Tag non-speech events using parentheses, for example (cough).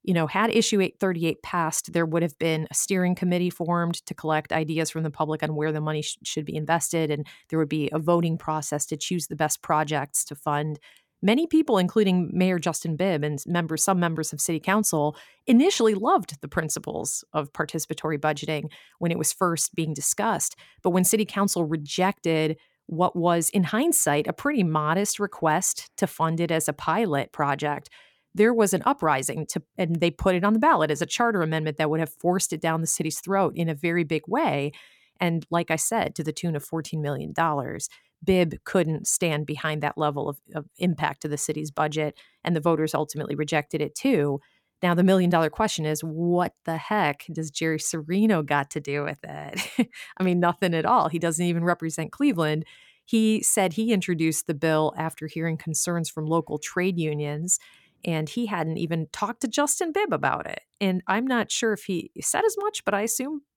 you know, had issue 838 passed, there would have been a steering committee formed to collect ideas from the public on where the money sh- should be invested. And there would be a voting process to choose the best projects to fund. Many people, including Mayor Justin Bibb and members, some members of city council, initially loved the principles of participatory budgeting when it was first being discussed. But when city council rejected what was, in hindsight, a pretty modest request to fund it as a pilot project, there was an uprising, to, and they put it on the ballot as a charter amendment that would have forced it down the city's throat in a very big way. And like I said, to the tune of $14 million, Bibb couldn't stand behind that level of, of impact to the city's budget, and the voters ultimately rejected it too. Now, the million dollar question is what the heck does Jerry Sereno got to do with it? (laughs) I mean, nothing at all. He doesn't even represent Cleveland. He said he introduced the bill after hearing concerns from local trade unions. And he hadn't even talked to Justin Bibb about it. And I'm not sure if he said as much, but I assume